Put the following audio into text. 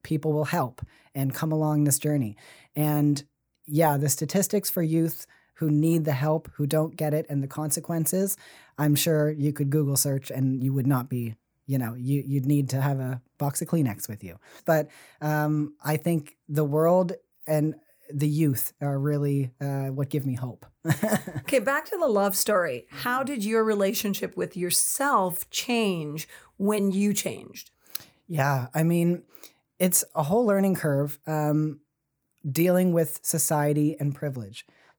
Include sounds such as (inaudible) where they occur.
people will help and come along this journey. And yeah, the statistics for youth who need the help, who don't get it, and the consequences, I'm sure you could Google search and you would not be, you know, you, you'd need to have a box of Kleenex with you. But um, I think the world and the youth are really uh, what give me hope. (laughs) okay, back to the love story. How did your relationship with yourself change when you changed? Yeah, I mean, it's a whole learning curve um, dealing with society and privilege.